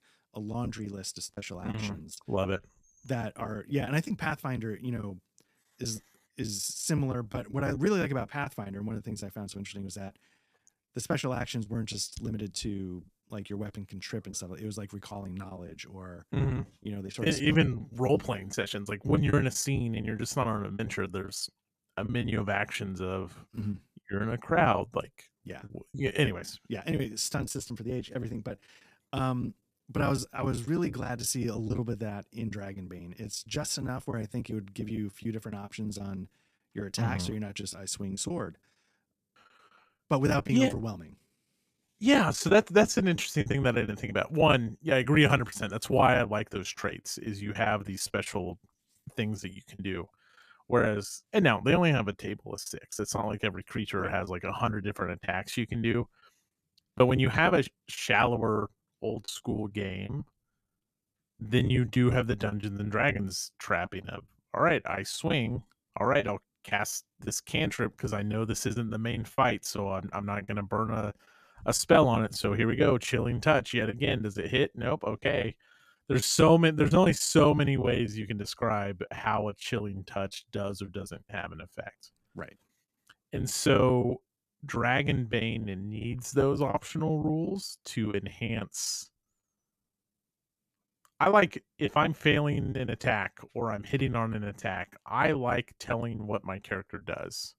a laundry list of special actions mm-hmm. love it that are yeah and i think pathfinder you know is is similar but what i really like about pathfinder and one of the things i found so interesting was that the special actions weren't just limited to like your weapon can trip and stuff. It was like recalling knowledge, or mm-hmm. you know, they sort of sp- even role playing sessions. Like when you're in a scene and you're just not on an adventure, there's a menu of actions. Of mm-hmm. you're in a crowd, like yeah. Wh- yeah anyways, yeah. Anyway, the stunt system for the age, everything. But, um, but I was I was really glad to see a little bit of that in Dragonbane. It's just enough where I think it would give you a few different options on your attacks, so mm-hmm. you're not just I swing sword, but without being yeah. overwhelming yeah so that, that's an interesting thing that i didn't think about one yeah i agree 100% that's why i like those traits is you have these special things that you can do whereas and now they only have a table of six it's not like every creature right. has like a hundred different attacks you can do but when you have a shallower old school game then you do have the dungeons and dragons trapping up all right i swing all right i'll cast this cantrip because i know this isn't the main fight so i'm, I'm not going to burn a a spell on it. So here we go. Chilling touch. Yet again, does it hit? Nope. Okay. There's so many, there's only so many ways you can describe how a chilling touch does or doesn't have an effect. Right. And so Dragon Bane needs those optional rules to enhance. I like if I'm failing an attack or I'm hitting on an attack, I like telling what my character does.